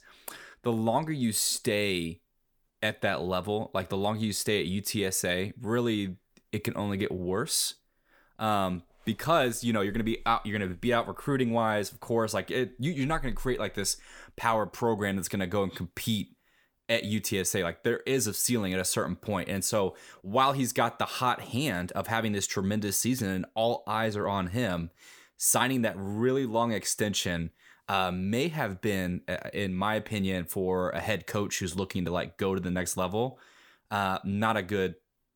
the longer you stay. At that level, like the longer you stay at UTSA, really, it can only get worse, um, because you know you're gonna be out. You're gonna be out recruiting wise, of course. Like it, you, you're not gonna create like this power program that's gonna go and compete at UTSA. Like there is a ceiling at a certain point, and so while he's got the hot hand of having this tremendous season and all eyes are on him, signing that really long extension. Uh, may have been in my opinion for a head coach who's looking to like go to the next level uh, not a good